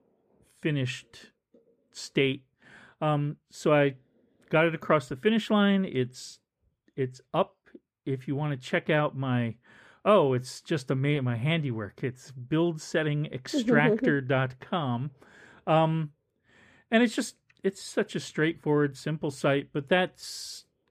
finished state um, so I got it across the finish line it's it's up if you want to check out my oh it's just a my handiwork it's buildsettingextractor.com um, and it's just it's such a straightforward simple site but that's